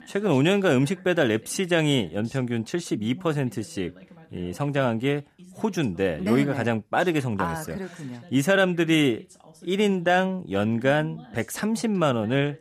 최근 5년간 음식 배달 앱 시장이 연평균 72%씩 성장한 게 호주인데 네네. 여기가 가장 빠르게 성장했어요. 아, 그렇군요. 이 사람들이 1인당 연간 130만원을